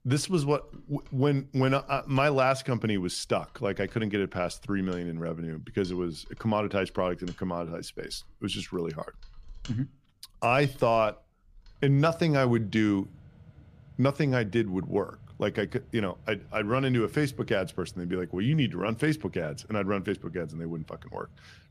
this was what when when I, my last company was stuck like I couldn't get it past three million in revenue because it was a commoditized product in a commoditized space. It was just really hard. Mm-hmm. I thought and nothing I would do nothing I did would work like I could you know I'd, I'd run into a Facebook ads person they'd be like, well, you need to run Facebook ads and I'd run Facebook ads and they wouldn't fucking work.